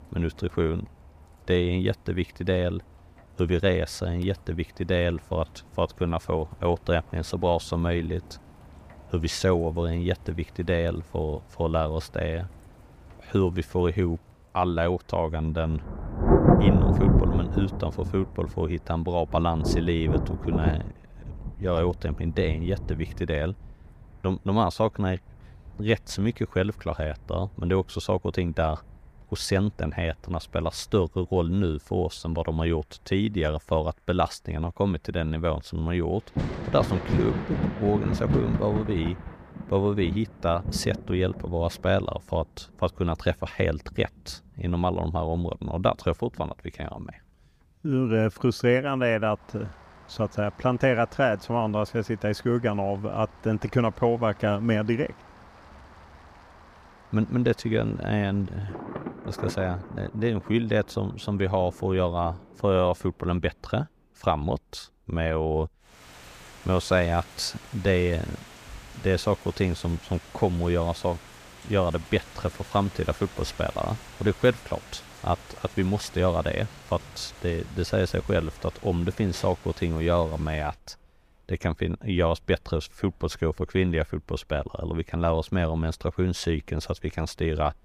med nutrition. Det är en jätteviktig del. Hur vi reser är en jätteviktig del för att, för att kunna få återhämtning så bra som möjligt. Hur vi sover är en jätteviktig del för, för att lära oss det. Hur vi får ihop alla åtaganden inom fotboll, men utanför fotboll, för att hitta en bra balans i livet och kunna göra återhämtning. Det är en jätteviktig del. De, de här sakerna är rätt så mycket självklarheter, men det är också saker och ting där procentenheterna spelar större roll nu för oss än vad de har gjort tidigare, för att belastningen har kommit till den nivån som de har gjort. Och där som klubb och organisation behöver vi, behöver vi hitta sätt att hjälpa våra spelare för att, för att, kunna träffa helt rätt inom alla de här områdena. Och där tror jag fortfarande att vi kan göra mer. Hur frustrerande är det att, så att säga, plantera träd som andra ska sitta i skuggan av? Att inte kunna påverka mer direkt? Men, men det tycker jag är en, vad ska jag säga? Det är en skyldighet som, som vi har för att göra, för att göra fotbollen bättre framåt med och med att säga att det är, det är saker och ting som, som kommer att göra, så, göra det bättre för framtida fotbollsspelare. Och det är självklart att, att vi måste göra det, för att det, det säger sig självt att om det finns saker och ting att göra med att det kan fin- göras bättre för fotbollsskor för kvinnliga fotbollsspelare, eller vi kan lära oss mer om menstruationscykeln så att vi kan styra